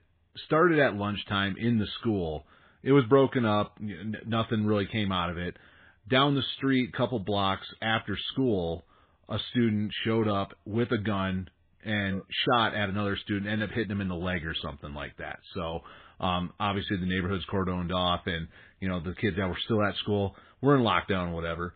started at lunchtime in the school. It was broken up. N- nothing really came out of it. Down the street a couple blocks after school, a student showed up with a gun and shot at another student, ended up hitting him in the leg or something like that. So um, obviously the neighborhood's cordoned off and, you know, the kids that were still at school were in lockdown or whatever.